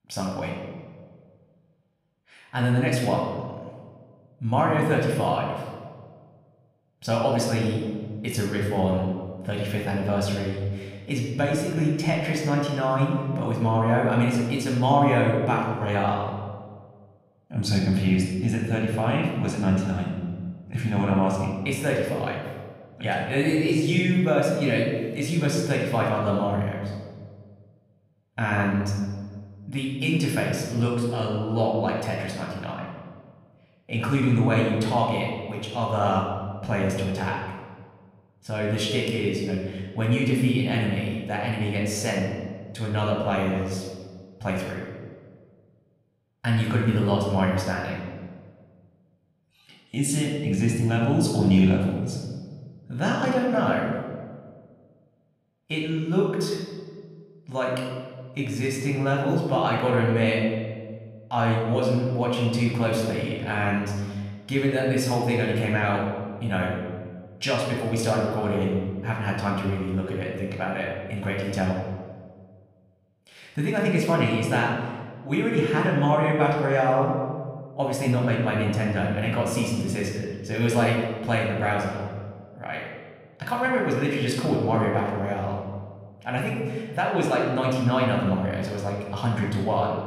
some point. And then the next one Mario 35. So obviously, it's a riff on 35th anniversary. It's basically Tetris 99, but with Mario. I mean, it's, it's a Mario Battle Royale. I'm so confused. Is it 35 or is it 99? If you know what I'm asking, it's 35. Yeah, it's you versus you know it's you versus thirty five other Mario's, and the interface looks a lot like Tetris ninety nine, including the way you target which other players to attack. So the stick is you know when you defeat an enemy, that enemy gets sent to another player's playthrough, and you've got to be the last Mario standing. Is it existing levels or new levels? that i don't know it looked like existing levels but i gotta admit i wasn't watching too closely and given that this whole thing only came out you know just before we started recording i haven't had time to really look at it and think about it in great detail the thing i think is funny is that we already had a mario battle royale obviously not made by nintendo and it got cease and desisted so it was like play in the browser Right? I can't remember. If it was literally just called Mario Battle Royale. And I think that was like 99 other Marios. It was like 100 to 1.